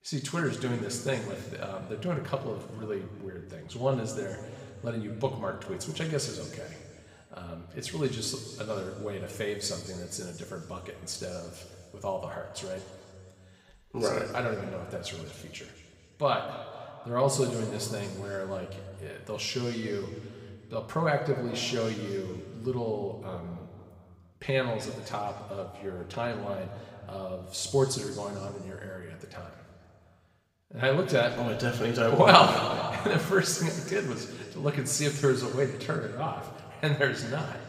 You see, Twitter is doing this thing with, um, they're doing a couple of really weird things. One is they're letting you bookmark tweets, which I guess is okay. Um, it's really just another way to fave something that's in a different bucket instead of with all the hearts, right? Right. So I don't even know if that's really a feature, but they're also doing this thing where like they'll show you they'll proactively show you little um, panels at the top of your timeline of sports that are going on in your area at the time and I looked at oh, I definitely don't want well, that. And the first thing I did was to look and see if there was a way to turn it off, and there's not,